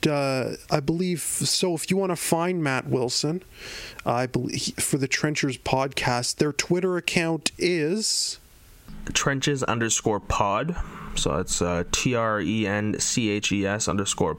uh I believe so. If you want to find Matt Wilson i believe for the Trenchers podcast their twitter account is trenches underscore pod so it's uh, t-r-e-n-c-h-e-s underscore